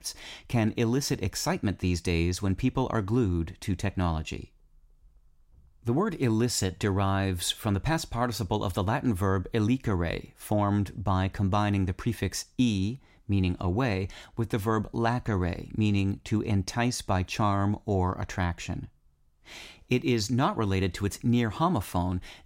can elicit excitement these days when people are glued to technology. The word illicit derives from the past participle of the Latin verb elicere, formed by combining the prefix e, meaning away, with the verb lacere, meaning to entice by charm or attraction. It is not related to its near homophone,